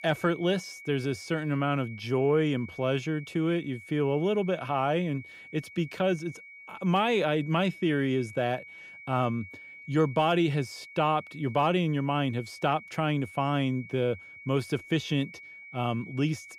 effortless there's a certain amount of joy and pleasure to it you feel a little bit high and it's because it's my I, my theory is that um your body has stopped. Your body and your mind have stopped trying to find the most efficient, um, least